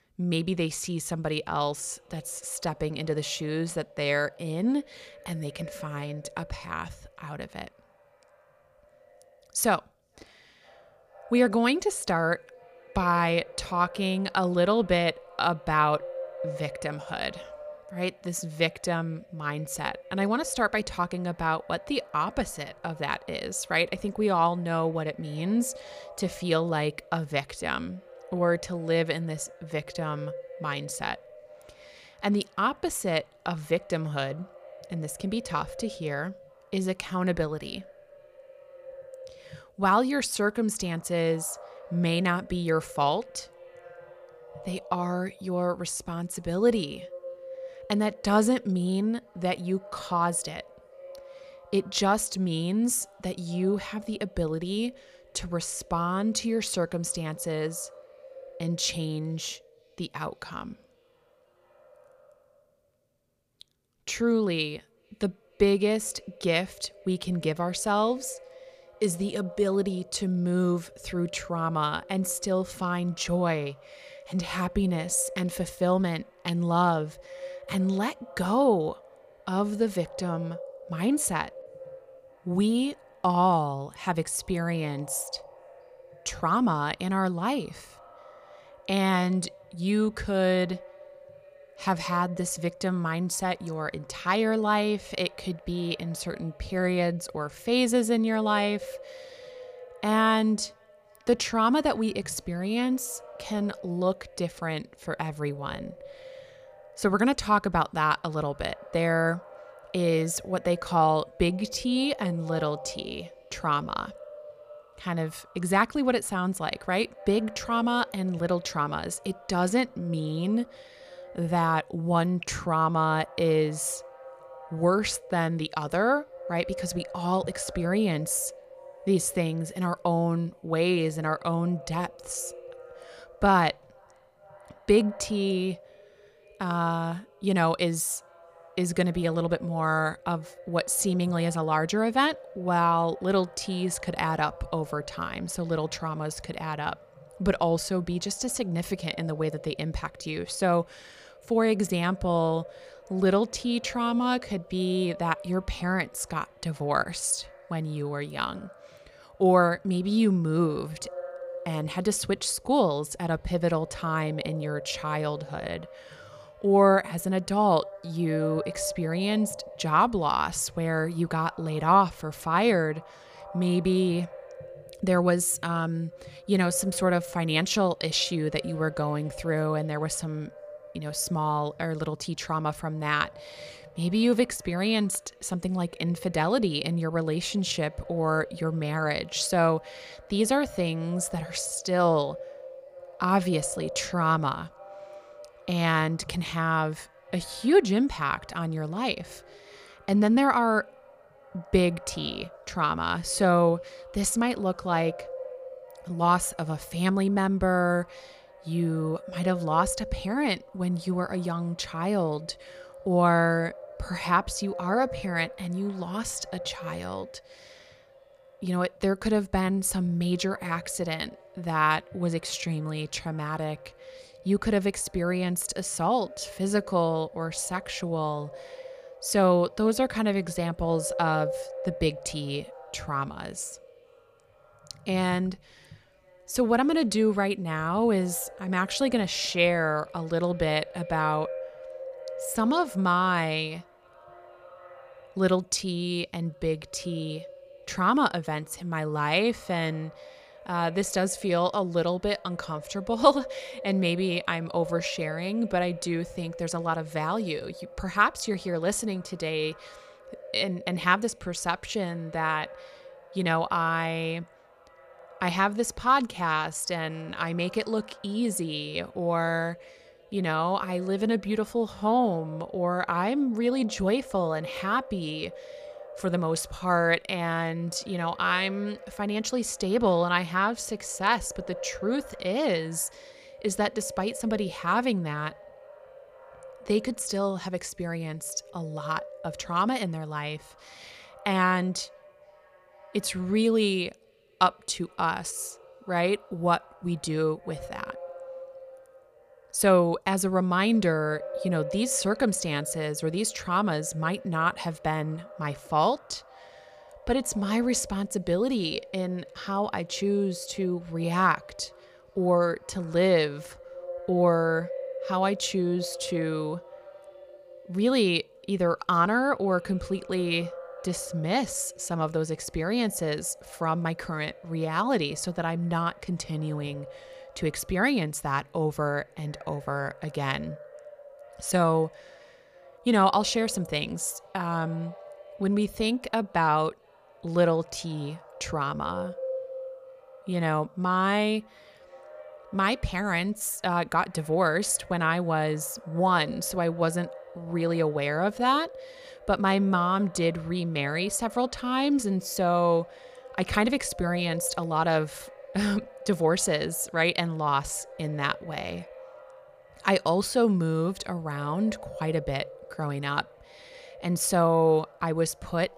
Maybe they see somebody else that's stepping into the shoes that they're in and they can find a path out of it. So, we are going to start by talking a little bit about victimhood, right? This victim mindset. And I want to start by talking about what the opposite of that is, right? I think we all know what it means to feel like a victim. Or to live in this victim mindset. And the opposite of victimhood, and this can be tough to hear, is accountability. While your circumstances may not be your fault, they are your responsibility. And that doesn't mean that you caused it, it just means that you have the ability to respond to your circumstances. And change the outcome. Truly, the biggest gift we can give ourselves is the ability to move through trauma and still find joy and happiness and fulfillment and love and let go of the victim mindset. We all have experienced trauma in our life. And you could have had this victim mindset your entire life. It could be in certain periods or phases in your life. And the trauma that we experience can look different for everyone. So, we're going to talk about that a little bit. There is what they call big T and little t trauma. Kind of exactly what it sounds like, right? Big trauma and little traumas. It doesn't mean that one trauma is worse than the other, right? Because we all experience these things in our own ways, in our own depths. But big T, uh, you know, is. Is going to be a little bit more of what seemingly is a larger event, while little t's could add up over time. So little traumas could add up, but also be just as significant in the way that they impact you. So, for example, little t trauma could be that your parents got divorced when you were young, or maybe you moved and had to switch schools at a pivotal time in your childhood. Or as an adult, you experienced job loss where you got laid off or fired. Maybe there was um, you know, some sort of financial issue that you were going through, and there was some you know, small or little t trauma from that. Maybe you've experienced something like infidelity in your relationship or your marriage. So these are things that are still obviously trauma. And can have a huge impact on your life. And then there are big T trauma. So, this might look like loss of a family member. You might have lost a parent when you were a young child, or perhaps you are a parent and you lost a child. You know, it, there could have been some major accident that was extremely traumatic you could have experienced assault, physical or sexual. So those are kind of examples of the big T traumas. And so what I'm going to do right now is I'm actually going to share a little bit about some of my little T and big T trauma events in my life and uh, this does feel a little bit uncomfortable, and maybe I'm oversharing, but I do think there's a lot of value. You, perhaps you're here listening today, and and have this perception that, you know, I, I have this podcast and I make it look easy, or, you know, I live in a beautiful home or I'm really joyful and happy. For the most part, and you know, I'm financially stable and I have success. But the truth is, is that despite somebody having that, they could still have experienced a lot of trauma in their life, and it's really up to us, right? What we do with that. So, as a reminder, you know, these circumstances or these traumas might not have been my fault, but it's my responsibility in how I choose to react or to live or how I choose to really either honor or completely dismiss some of those experiences from my current reality so that I'm not continuing to experience that over and over again so you know i'll share some things um, when we think about little t trauma you know my my parents uh, got divorced when i was one so i wasn't really aware of that but my mom did remarry several times and so i kind of experienced a lot of Divorces, right? And loss in that way. I also moved around quite a bit growing up. And so I was put